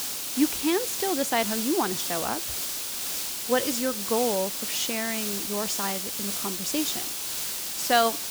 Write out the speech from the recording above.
you can still decide how you want to show up. What is your goal for sharing your side in the conversation? So,